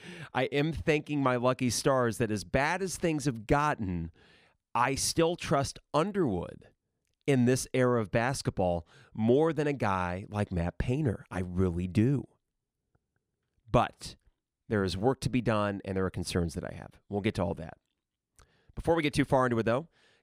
I am thanking my lucky stars that, as bad as things have gotten, I still trust Underwood in this era of basketball more than a guy like Matt Painter. I really do. But there is work to be done and there are concerns that I have. We'll get to all that. Before we get too far into it, though,